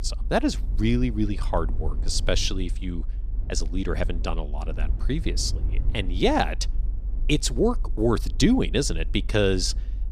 That is really, really hard work, especially if you, as a leader, haven't done a lot of that previously. And yet, it's work worth doing isn't it because